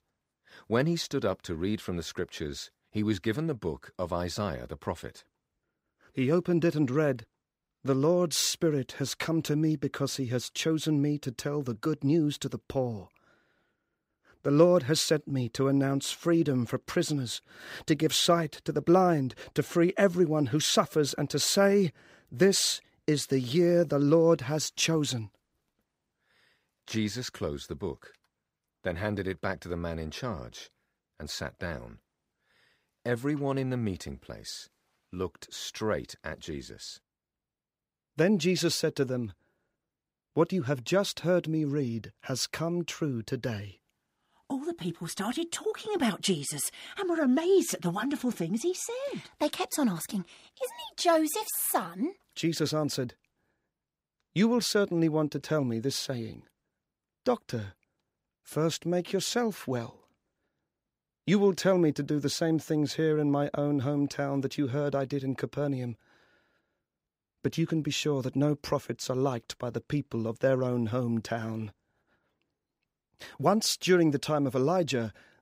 When he stood up to read from the Scriptures, he was given the book of Isaiah the prophet. He opened it and read, The Lord's Spirit has come to me because he has chosen me to tell the good news to the poor. The Lord has sent me to announce freedom for prisoners, to give sight to the blind, to free everyone who suffers, and to say, This is the year the Lord has chosen. Jesus closed the book, then handed it back to the man in charge and sat down. Everyone in the meeting place looked straight at Jesus. Then Jesus said to them, What you have just heard me read has come true today. All the people started talking about Jesus and were amazed at the wonderful things he said. They kept on asking, Isn't he Joseph's son? Jesus answered, You will certainly want to tell me this saying Doctor, first make yourself well. You will tell me to do the same things here in my own hometown that you heard I did in Capernaum. But you can be sure that no prophets are liked by the people of their own hometown. Once during the time of Elijah,